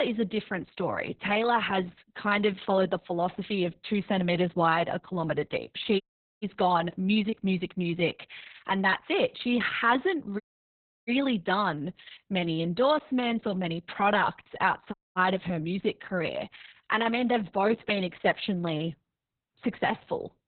is a different story. Taylor has kind of followed the philosophy of two centimeters wide, a kilometer deep. She's gone music, music, music, and that's it. She hasn't really done many endorsements or many products outside of her music career. And I mean, they've both been exceptionally successful.